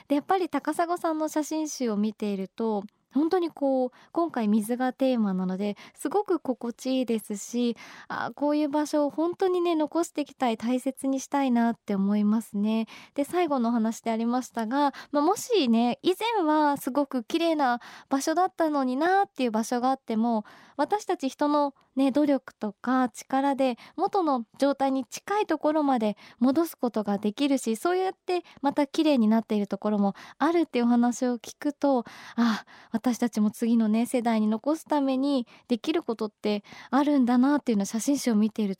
ぱり高砂さんの写真集を見ていると。本当にこう今回水がテーマなのですごく心地いいですしあこういう場所を本当にね残していきたい大切にしたいなって思いますね。で最後の話でありましたが、まあ、もしね以前はすごく綺麗な場所だったのになっていう場所があっても私たち人の、ね、努力とか力で元の状態に近いところまで戻すことができるしそうやってまた綺麗になっているところもあるっていうお話を聞くとああ私たちも次の、ね、世代に残すためにできることってあるんだなっていうのを写真集を見ていいる